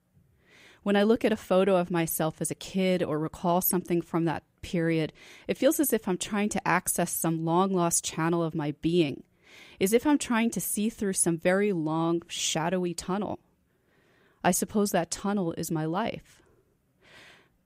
When I look at a photo of myself as a kid or recall something from that period, it feels as if I'm trying to access some long lost channel of my being, as if I'm trying to see through some very long, shadowy tunnel. I suppose that tunnel is my life.